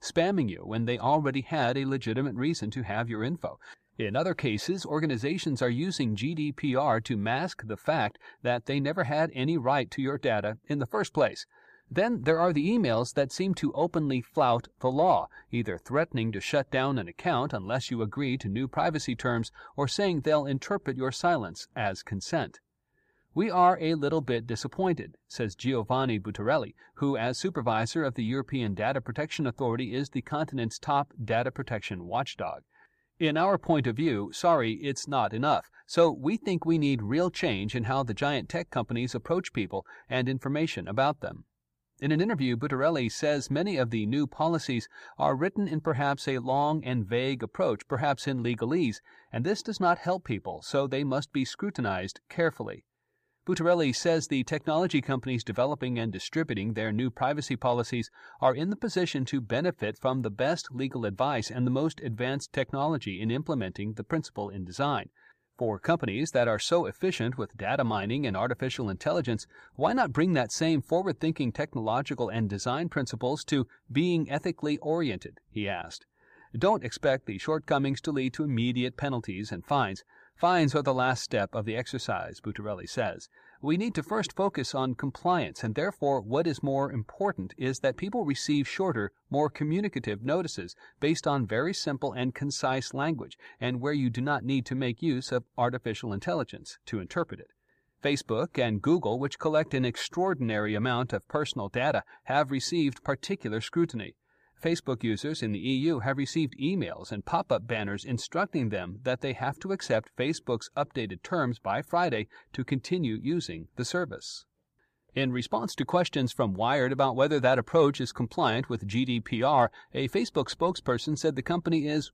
spamming you when they already had a legitimate reason to have your info. In other cases, organizations are using GDPR to mask the fact that they never had any right to your data in the first place. Then there are the emails that seem to openly flout the law, either threatening to shut down an account unless you agree to new privacy terms or saying they'll interpret your silence as consent. We are a little bit disappointed, says Giovanni Buttarelli, who as supervisor of the European Data Protection Authority is the continent's top data protection watchdog. In our point of view, sorry, it's not enough. So we think we need real change in how the giant tech companies approach people and information about them. In an interview, Buttarelli says many of the new policies are written in perhaps a long and vague approach, perhaps in legalese, and this does not help people, so they must be scrutinized carefully. Butarelli says the technology companies developing and distributing their new privacy policies are in the position to benefit from the best legal advice and the most advanced technology in implementing the principle in design. For companies that are so efficient with data mining and artificial intelligence, why not bring that same forward-thinking technological and design principles to being ethically oriented? He asked. Don't expect the shortcomings to lead to immediate penalties and fines. Fines are the last step of the exercise, Buttarelli says. We need to first focus on compliance and therefore what is more important is that people receive shorter, more communicative notices based on very simple and concise language and where you do not need to make use of artificial intelligence to interpret it. Facebook and Google, which collect an extraordinary amount of personal data, have received particular scrutiny. Facebook users in the EU have received emails and pop-up banners instructing them that they have to accept Facebook's updated terms by Friday to continue using the service. In response to questions from Wired about whether that approach is compliant with GDPR, a Facebook spokesperson said the company is